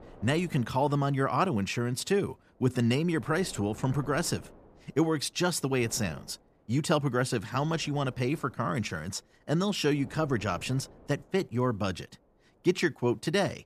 Now you can call them on your auto insurance too with the Name Your Price tool from Progressive. It works just the way it sounds. You tell Progressive how much you want to pay for car insurance, and they'll show you coverage options that fit your budget. Get your quote today